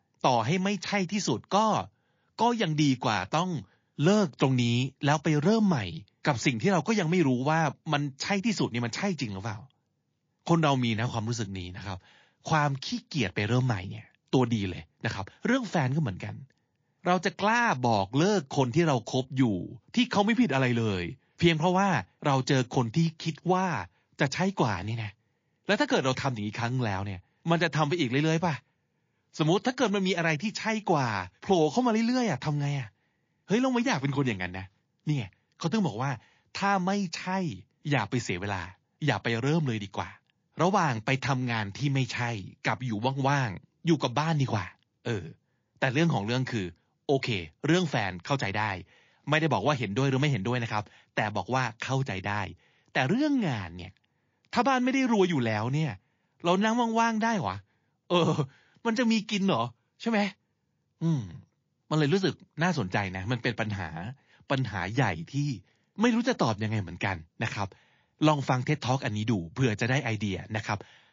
ต่อให้ไม่ใช่ที่สุดก็ก็ยังดีกว่าต้องเลิกตรงนี้แล้วไปเริ่มใหม่กับสิ่งที่เราก็ยังไม่รู้ว่ามันใช่ที่สุดนี่มันใช่จริงหรือเปล่าคนเรามีนะความรู้สึกนี้นะครับความขี้เกียจไปเริ่มใหม่เนี่ยตัวดีเลยนะครับเรื่องแฟนก็เหมือนกันเราจะกล้าบอกเลิกคนที่เราคบอยู่ที่เขาไม่ผิดอะไรเลยเพียงเพราะว่าเราเจอคนที่คิดว่าจะใช่กว่านี่นะแล้วถ้าเกิดเราทาอย่างนี้ครั้งแล้วเนี่ยมันจะทําไปอีกเรื่อยๆป่ะสมมติถ้าเกิดมันมีอะไรที่ใช่กว่าโผล่เข้ามาเรื่อยๆอ่ะทําไงอ่ะเฮ้ยเราไม่อยากเป็นคนอย่างนั้นนะเนี่ยเขาต้องบอกว่าถ้าไม่ใช่อย่าไปเสียเวลาอย่าไปเริ่มเลยดีกว่าระหว่างไปทํางานที่ไม่ใช่กับอยู่ว่างๆอยู่กับบ้านดีกว่าเออแต่เรื่องของเรื่องคือโอเคเรื่องแฟนเข้าใจได้ไม่ได้บอกว่าเห็นด้วยหรือไม่เห็นด้วยนะครับแต่บอกว่าเข้าใจได้แต่เรื่องงานเนี่ยถ้าบ้านไม่ได้รวยอยู่แล้วเนี่ยเรานั่งว่างๆได้หรอเออมันจะมีกินหรอใช่ไหมอืมมันเลยรู้สึกน่าสนใจนะมันเป็นปัญหาปัญหาใหญ่ที่ไม่รู้จะตอบยังไงเหมือนกันนะครับลองฟังเท็ทอกอันนี้ดูเพื่อจะได้ไอเดียนะครับ